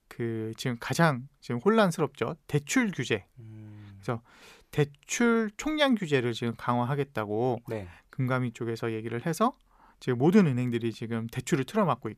그 지금 가장 지금 혼란스럽죠 대출 규제 음. 그래 대출 총량 규제를 지금 강화하겠다고 네. 금감위 쪽에서 얘기를 해서 지금 모든 은행들이 지금 대출을 틀어막고